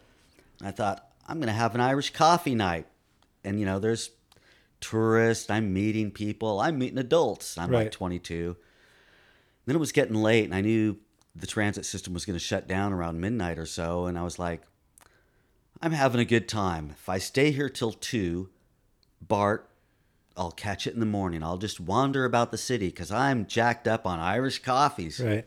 And I thought I'm gonna have an Irish coffee night, and you know, there's tourist i'm meeting people i'm meeting adults i'm right. like 22. And then it was getting late and i knew the transit system was going to shut down around midnight or so and i was like i'm having a good time if i stay here till two bart i'll catch it in the morning i'll just wander about the city because i'm jacked up on irish coffees